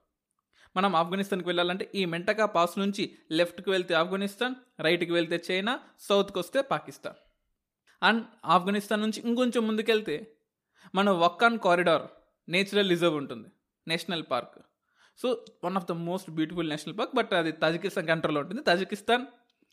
మనం ఆఫ్ఘనిస్తాన్కి వెళ్ళాలంటే ఈ మెంటకా పాస్ నుంచి లెఫ్ట్కి వెళ్తే ఆఫ్ఘనిస్తాన్ రైట్కి వెళ్తే చైనా సౌత్కి వస్తే పాకిస్తాన్ అండ్ ఆఫ్ఘనిస్తాన్ నుంచి ఇంకొంచెం ముందుకెళ్తే మన వక్కాన్ కారిడార్ నేచురల్ రిజర్వ్ ఉంటుంది national park so one of the most beautiful national park but అది తాజకిస్తాన్ కంట్రోల్లో ఉంటుంది తజకిస్తాన్